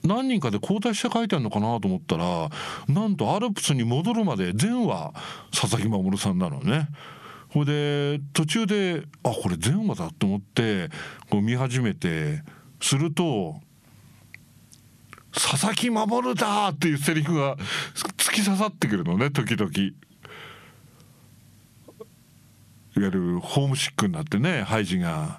何人かで交代して書いてんのかなと思ったらなんと「アルプスに戻るまで全話佐々木守さんなのね」で。途中であこれ前話だと思って見始めてすると「佐々木守だ!」っていうセリフが突き刺さってくるのね時々いわゆるホームシックになってねハイジが